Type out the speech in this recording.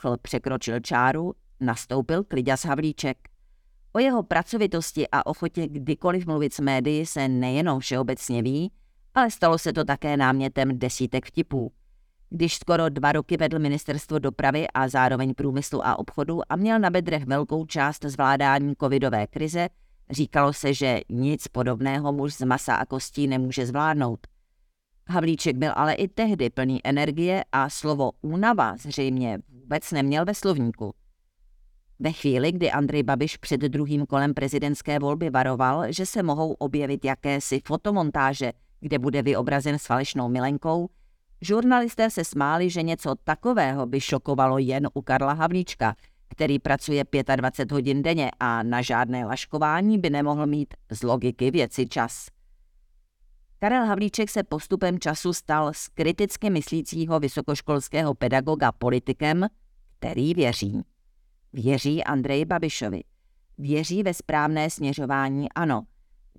překročil čáru, nastoupil kliďas z Havlíček. O jeho pracovitosti a o ochotě kdykoliv mluvit s médií se nejenom všeobecně ví, ale stalo se to také námětem desítek vtipů. Když skoro dva roky vedl ministerstvo dopravy a zároveň průmyslu a obchodu a měl na bedrech velkou část zvládání covidové krize, říkalo se, že nic podobného muž z masa a kostí nemůže zvládnout. Havlíček byl ale i tehdy plný energie a slovo únava zřejmě vůbec neměl ve slovníku. Ve chvíli, kdy Andrej Babiš před druhým kolem prezidentské volby varoval, že se mohou objevit jakési fotomontáže, kde bude vyobrazen s falešnou milenkou, Žurnalisté se smáli, že něco takového by šokovalo jen u Karla Havlíčka, který pracuje 25 hodin denně a na žádné laškování by nemohl mít z logiky věci čas. Karel Havlíček se postupem času stal z kriticky myslícího vysokoškolského pedagoga politikem, který věří. Věří Andreji Babišovi. Věří ve správné směřování? Ano.